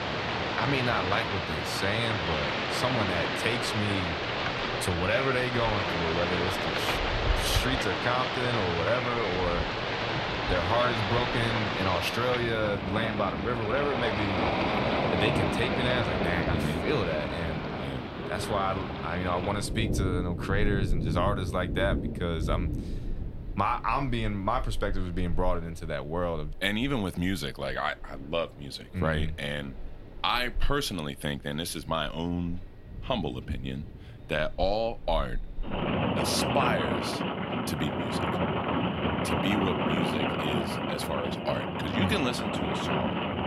I may not like what they saying, but someone that takes me to whatever they going through, whether it's the sh- streets of Compton or whatever, or their heart is broken in Australia, laying by the river, whatever it may be, they can take me there. I was like, dang, mm-hmm. I feel that, and yeah. that's why I, I, you know, I want to speak to you no know, creators and just artists like that because I'm my I'm being my perspective is being brought into that world of- and even with music, like I I love music, mm-hmm. right, and I personally think, and this is my own humble opinion, that all art aspires to be music, to be what music is as far as art, because you mm-hmm. can listen to a song,